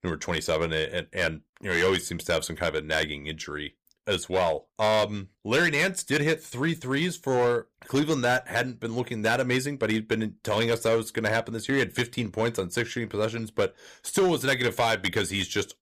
number 27 and, and, and you know he always seems to have some kind of a nagging injury as well um larry nance did hit three threes for cleveland that hadn't been looking that amazing but he'd been telling us that was going to happen this year he had 15 points on 16 possessions but still was negative five because he's just